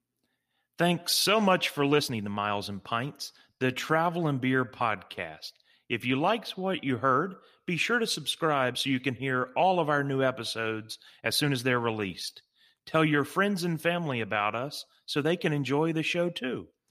Thanks so much for listening to Miles and Pints, the travel and beer podcast. If you liked what you heard, be sure to subscribe so you can hear all of our new episodes as soon as they're released. Tell your friends and family about us so they can enjoy the show too.